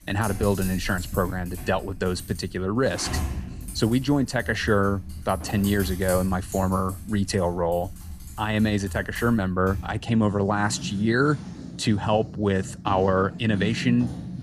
and how to build an insurance program that dealt with those particular risks so we joined techasure about 10 years ago in my former retail role IMA is a TechAshare member. I came over last year to help with our innovation